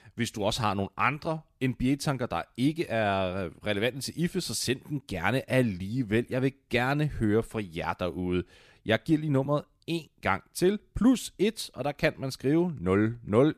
Hvis du også har nogle andre NBA-tanker, der ikke er relevante til Ife, så send den gerne alligevel. Jeg vil gerne høre fra jer derude. Jeg giver lige nummeret en gang til. Plus 1, og der kan man skrive